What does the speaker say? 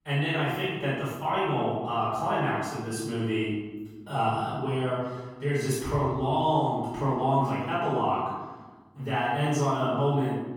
And then I think that the final uh climax of this movie, uh, where there's this prolonged, prolonged like epilogue that ends on a moment